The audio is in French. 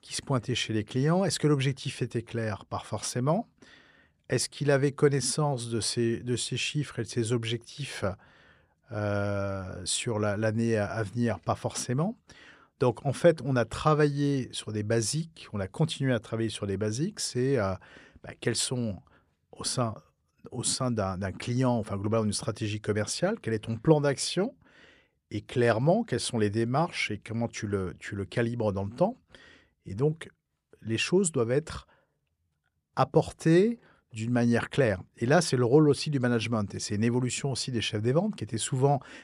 qui se pointait chez les clients est-ce que l'objectif était clair pas forcément est-ce qu'il avait connaissance de ces de ces chiffres et de ses objectifs euh, sur la, l'année à venir pas forcément donc en fait on a travaillé sur des basiques on a continué à travailler sur des basiques c'est euh, bah, quels sont au sein au sein d'un, d'un client enfin globalement une stratégie commerciale quel est ton plan d'action et clairement, quelles sont les démarches et comment tu le, tu le calibres dans le temps. Et donc, les choses doivent être apportées d'une manière claire. Et là, c'est le rôle aussi du management. Et c'est une évolution aussi des chefs des ventes qui étaient souvent